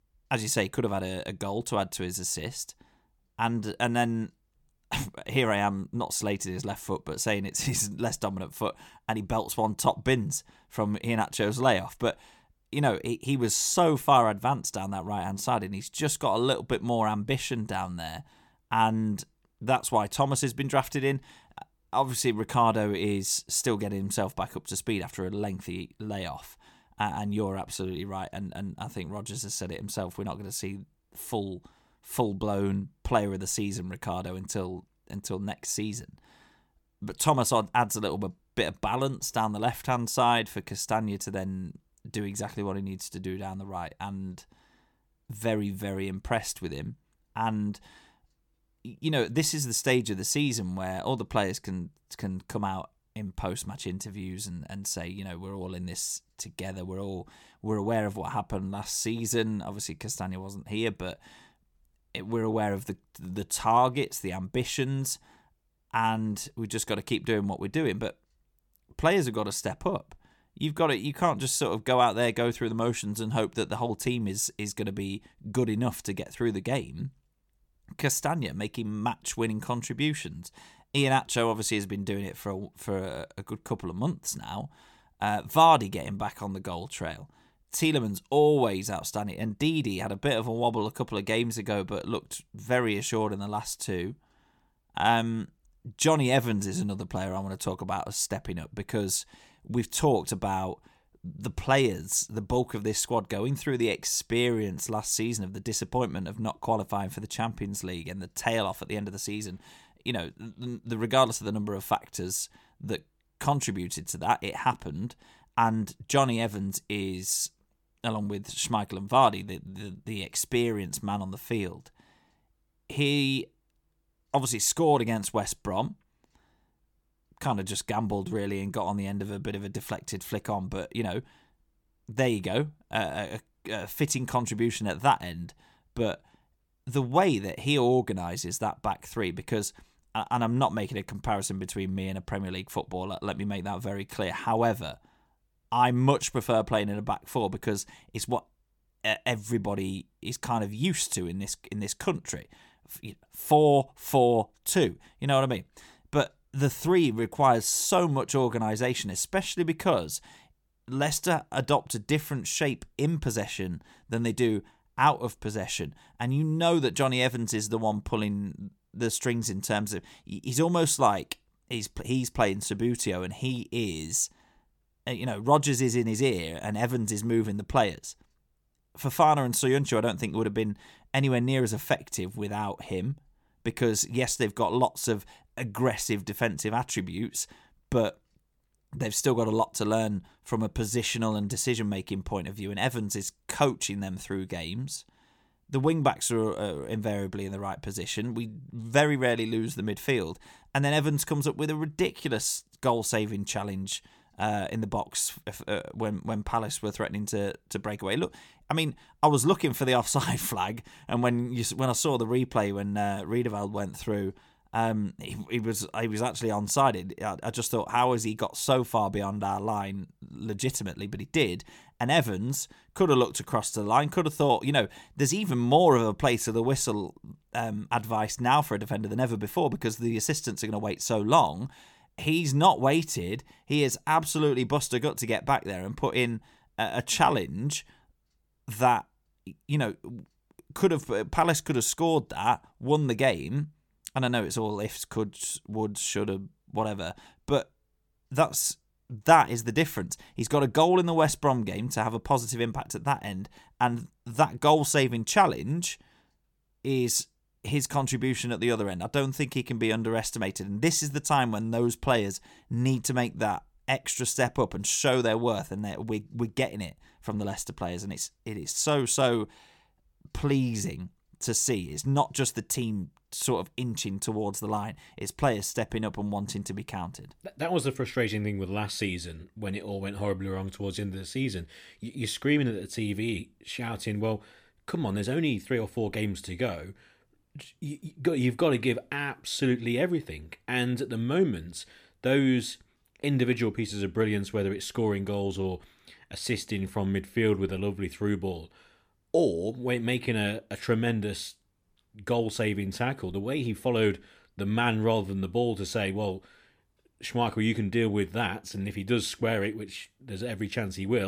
as you say he could have had a, a goal to add to his assist and and then here I am, not slating his left foot, but saying it's his less dominant foot, and he belts one top bins from Inacio's layoff. But you know he, he was so far advanced down that right hand side, and he's just got a little bit more ambition down there, and that's why Thomas has been drafted in. Obviously, Ricardo is still getting himself back up to speed after a lengthy layoff, and you're absolutely right. And and I think Rogers has said it himself: we're not going to see full full blown player of the season ricardo until until next season but thomas adds a little bit, bit of balance down the left hand side for castagna to then do exactly what he needs to do down the right and very very impressed with him and you know this is the stage of the season where all the players can can come out in post-match interviews and, and say you know we're all in this together we're all we're aware of what happened last season obviously castagna wasn't here but we're aware of the, the targets, the ambitions, and we've just got to keep doing what we're doing. But players have got to step up. You've got to, You can't just sort of go out there, go through the motions, and hope that the whole team is is going to be good enough to get through the game. Castagna making match winning contributions. Ian Acho obviously has been doing it for a, for a good couple of months now. Uh, Vardy getting back on the goal trail. Thieleman's always outstanding. And Didi had a bit of a wobble a couple of games ago, but looked very assured in the last two. Um, Johnny Evans is another player I want to talk about as stepping up because we've talked about the players, the bulk of this squad, going through the experience last season of the disappointment of not qualifying for the Champions League and the tail off at the end of the season. You know, the, the regardless of the number of factors that contributed to that, it happened. And Johnny Evans is. Along with Schmeichel and Vardy, the, the the experienced man on the field, he obviously scored against West Brom. Kind of just gambled really and got on the end of a bit of a deflected flick on, but you know, there you go, a, a, a fitting contribution at that end. But the way that he organises that back three, because and I'm not making a comparison between me and a Premier League footballer. Let me make that very clear. However. I much prefer playing in a back four because it's what everybody is kind of used to in this in this country. Four four two, you know what I mean. But the three requires so much organisation, especially because Leicester adopt a different shape in possession than they do out of possession. And you know that Johnny Evans is the one pulling the strings in terms of he's almost like he's he's playing Sabutio and he is. You know, Rogers is in his ear, and Evans is moving the players. For Fana and Soyuncu, I don't think it would have been anywhere near as effective without him, because yes, they've got lots of aggressive defensive attributes, but they've still got a lot to learn from a positional and decision making point of view. And Evans is coaching them through games. The wing backs are, are invariably in the right position. We very rarely lose the midfield, and then Evans comes up with a ridiculous goal saving challenge. Uh, in the box if, uh, when when Palace were threatening to to break away. Look, I mean, I was looking for the offside flag, and when you, when I saw the replay when uh, Riedewald went through, um, he, he was he was actually onside. I just thought, how has he got so far beyond our line legitimately? But he did. And Evans could have looked across the line, could have thought, you know, there's even more of a place of the whistle um, advice now for a defender than ever before because the assistants are going to wait so long. He's not waited. He has absolutely busted gut to get back there and put in a challenge that you know could have Palace could have scored that, won the game. And I know it's all ifs, could, woulds, should have, whatever. But that's that is the difference. He's got a goal in the West Brom game to have a positive impact at that end, and that goal saving challenge is. His contribution at the other end. I don't think he can be underestimated. And this is the time when those players need to make that extra step up and show their worth. And we're, we're getting it from the Leicester players. And it is it is so, so pleasing to see. It's not just the team sort of inching towards the line, it's players stepping up and wanting to be counted. That was the frustrating thing with last season when it all went horribly wrong towards the end of the season. You're screaming at the TV, shouting, Well, come on, there's only three or four games to go you've got to give absolutely everything and at the moment those individual pieces of brilliance whether it's scoring goals or assisting from midfield with a lovely through ball or making a, a tremendous goal saving tackle the way he followed the man rather than the ball to say well Schmeichel you can deal with that and if he does square it which there's every chance he